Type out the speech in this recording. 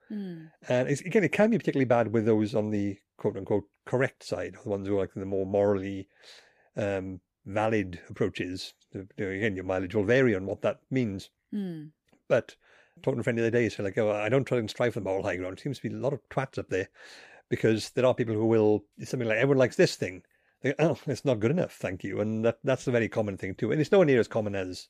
Mm. And it's, again, it can be particularly bad with those on the quote unquote correct side, the ones who are like the more morally um, valid approaches. Again, your mileage will vary on what that means. Mm. But talking to a friend of the other day, he so like, said, oh, I don't try and strive for the moral high ground. It seems to be a lot of twats up there because there are people who will, it's something like everyone likes this thing. Oh, it's not good enough, thank you, and that—that's a very common thing too. And it's nowhere near as common as